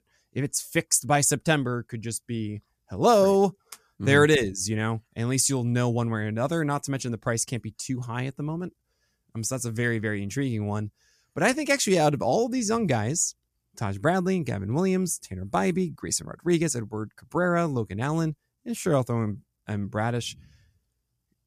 if it's fixed by September, could just be hello. Right. There it is, you know. And at least you'll know one way or another, not to mention the price can't be too high at the moment. Um, so that's a very, very intriguing one. But I think actually out of all of these young guys, Taj Bradley, Gavin Williams, Tanner Bybee, Grayson Rodriguez, Edward Cabrera, Logan Allen, and sure, I'll Bradish,